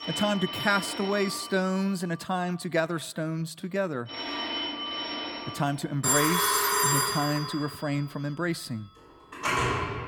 A time to cast away stones and a time to gather stones together. A time to embrace and a time to refrain from embracing.